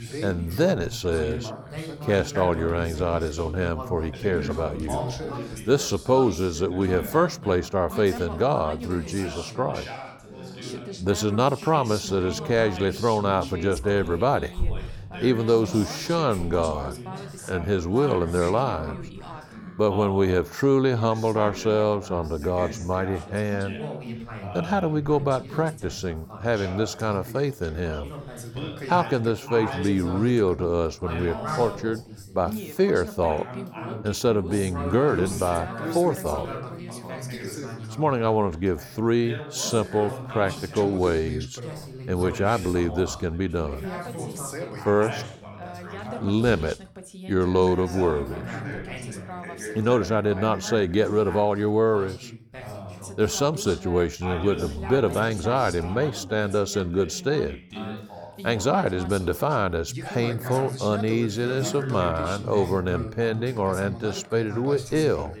And then it says, Cast all your anxieties on Him, for He cares about you. This supposes that we have first placed our faith in God through Jesus Christ. This is not a promise that is casually thrown out for just everybody even those who shun God and His will in their lives. But when we have truly humbled ourselves under God's mighty hand, then how do we go about practicing having this kind of faith in Him? How can this faith be real to us when we are tortured by fear thought instead of being girded by forethought? This morning I want to give three simple, practical ways in which I believe this can be done first limit your load of worries you notice i did not say get rid of all your worries there's some situations in which a bit of anxiety may stand us in good stead anxiety has been defined as painful uneasiness of mind over an impending or anticipated ill